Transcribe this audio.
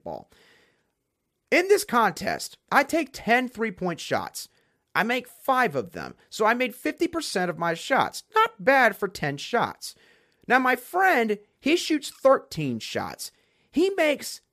In this contest, I take 10 three point shots. I make five of them. So I made 50% of my shots. Not bad for 10 shots. Now, my friend, he shoots 13 shots. He makes